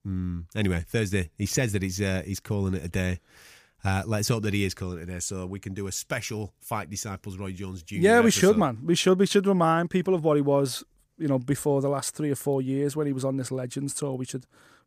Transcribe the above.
Mm. Anyway, Thursday. He says that he's uh, he's calling it a day. Uh, let's hope that he is calling it a day. So we can do a special fight disciples, Roy Jones Jr. Yeah, we episode. should, man. We should. We should remind people of what he was. You know, before the last three or four years, when he was on this legends tour, we should,